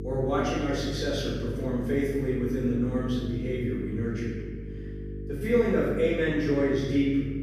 or watching our successor perform faithfully within the norms of behavior we nurtured. The feeling of Amen joy is deep,